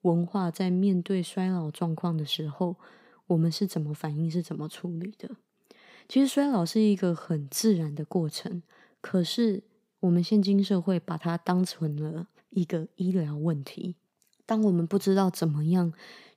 文化在面对衰老状况的时候，我们是怎么反应、是怎么处理的。其实衰老是一个很自然的过程，可是我们现今社会把它当成了一个医疗问题。当我们不知道怎么样